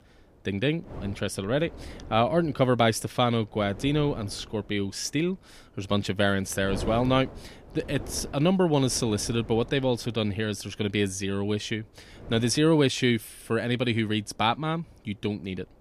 Ding ding. Interested already. Uh, art and cover by Stefano Guadino and Scorpio Steele. There's a bunch of variants there as well. Now, it's a number one is solicited, but what they've also done here is there's going to be a zero issue. Now the zero issue for anybody who reads Batman, you don't need it.